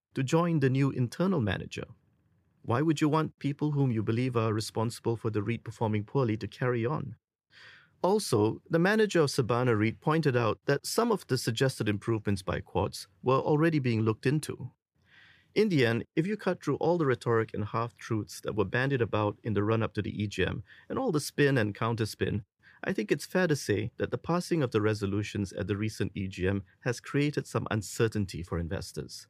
to join the new internal manager. Why would you want people whom you believe are responsible for the Reed performing poorly to carry on? Also, the manager of Sabana Reed pointed out that some of the suggested improvements by Quartz were already being looked into. In the end, if you cut through all the rhetoric and half-truths that were bandied about in the run-up to the EGM and all the spin and counterspin, i think it's fair to say that the passing of the resolutions at the recent egm has created some uncertainty for investors